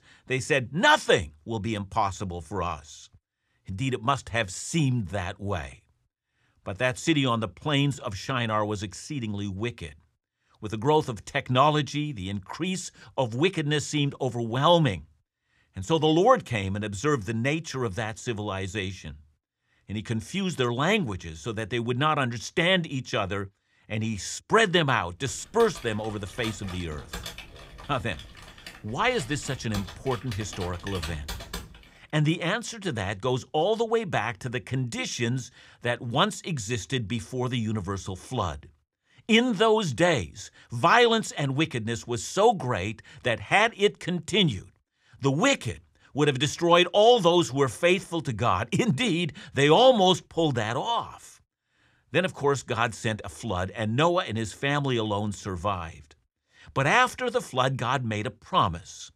they said nothing will be impossible for us indeed it must have seemed that way but that city on the plains of shinar was exceedingly wicked with the growth of technology the increase of wickedness seemed overwhelming and so the lord came and observed the nature of that civilization and he confused their languages so that they would not understand each other and he spread them out, dispersed them over the face of the earth. Now then, why is this such an important historical event? And the answer to that goes all the way back to the conditions that once existed before the universal flood. In those days, violence and wickedness was so great that had it continued, the wicked would have destroyed all those who were faithful to God. Indeed, they almost pulled that off. Then, of course, God sent a flood, and Noah and his family alone survived. But after the flood, God made a promise